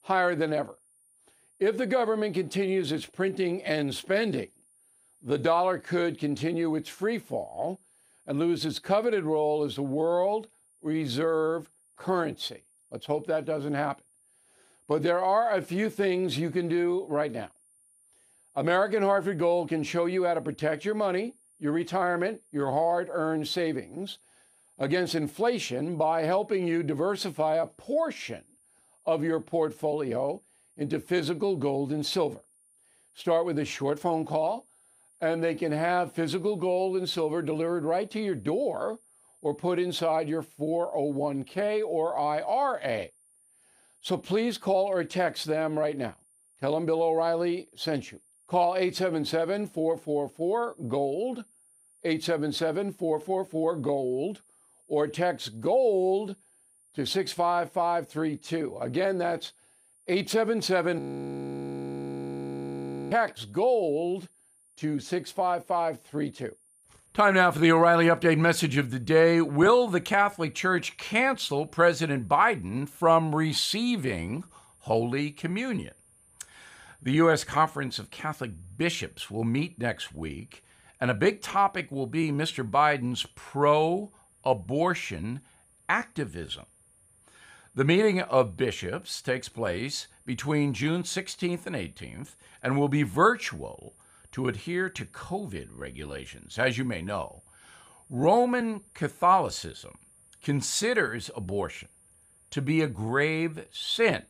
higher than ever. If the government continues its printing and spending, the dollar could continue its free fall and lose its coveted role as the world reserve currency. Let's hope that doesn't happen. But there are a few things you can do right now. American Hartford Gold can show you how to protect your money, your retirement, your hard earned savings against inflation by helping you diversify a portion of your portfolio into physical gold and silver. Start with a short phone call, and they can have physical gold and silver delivered right to your door or put inside your 401k or IRA. So please call or text them right now. Tell them Bill O'Reilly sent you. Call 877 444 Gold, 877 444 Gold, or text Gold to 65532. Again, that's 877 text Gold to 65532. Time now for the O'Reilly Update message of the day. Will the Catholic Church cancel President Biden from receiving Holy Communion? The U.S. Conference of Catholic Bishops will meet next week, and a big topic will be Mr. Biden's pro abortion activism. The meeting of bishops takes place between June 16th and 18th and will be virtual to adhere to COVID regulations. As you may know, Roman Catholicism considers abortion to be a grave sin.